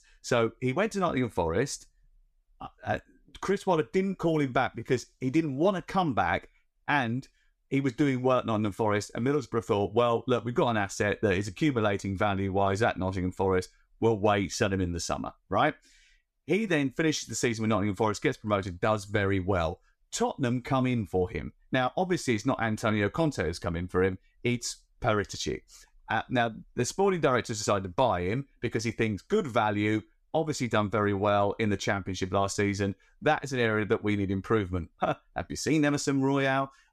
So he went to Nottingham Forest. Uh, Chris Waller didn't call him back because he didn't want to come back and he was doing work at Nottingham Forest and Middlesbrough thought, well, look, we've got an asset that is accumulating value-wise at Nottingham Forest, we'll wait, sell him in the summer, right? He then finished the season with Nottingham Forest, gets promoted, does very well. Tottenham come in for him. Now, obviously, it's not Antonio Conte who's come in for him, it's Pericci. Uh, now, the sporting directors decided to buy him because he thinks good value Obviously done very well in the championship last season. That is an area that we need improvement. Have you seen Emerson Royale?